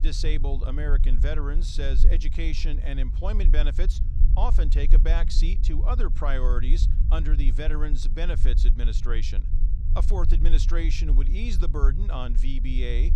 Disabled American Veterans says education and employment benefits often take a backseat to other priorities under the Veterans Benefits Administration. A fourth administration would ease the burden on VBA